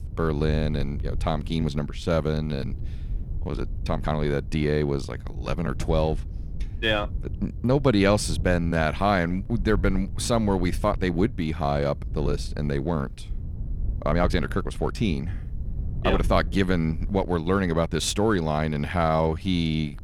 berlin and you know tom Keene was number seven and was it tom connolly that da was like 11 or 12 yeah. Nobody else has been that high and there've been some where we thought they would be high up the list and they weren't. I mean Alexander Kirk was 14. Yeah. I would have thought given what we're learning about this storyline and how he